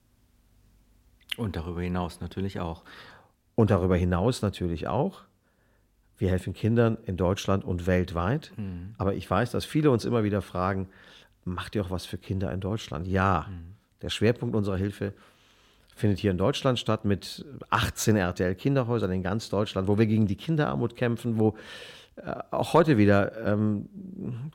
Und darüber hinaus natürlich auch. Und darüber hinaus natürlich auch. Wir helfen Kindern in Deutschland und weltweit. Aber ich weiß, dass viele uns immer wieder fragen, macht ihr auch was für Kinder in Deutschland? Ja, der Schwerpunkt unserer Hilfe. Findet hier in Deutschland statt mit 18 RTL-Kinderhäusern in ganz Deutschland, wo wir gegen die Kinderarmut kämpfen, wo äh, auch heute wieder ähm,